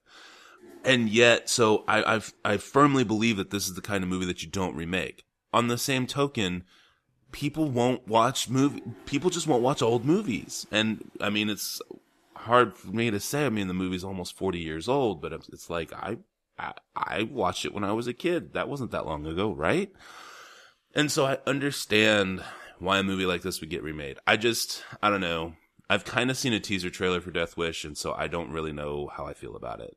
And yet, so I I've, I firmly believe that this is the kind of movie that you don't remake. On the same token. People won't watch movie. People just won't watch old movies. And I mean, it's hard for me to say. I mean, the movie's almost forty years old. But it's like I, I I watched it when I was a kid. That wasn't that long ago, right? And so I understand why a movie like this would get remade. I just I don't know. I've kind of seen a teaser trailer for Death Wish, and so I don't really know how I feel about it.